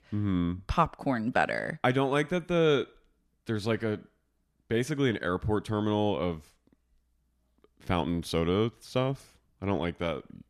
mm-hmm. popcorn butter. I don't like that the there's like a basically an airport terminal of fountain soda stuff. I don't like that